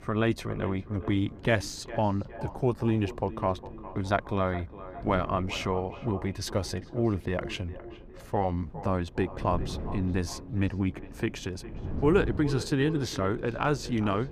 for later in the week, we will be guests on the Quarterly English podcast with Zach Lowry, where I'm sure we'll be discussing all of the action from those big clubs in this midweek fixtures. Well, look, it brings us to the end of the show, and as you know,